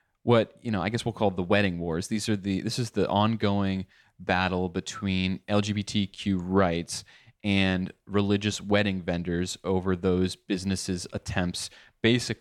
what you know. I guess we'll call the wedding wars. These are the this is the ongoing battle between LGBTQ rights and religious wedding vendors over those businesses attempts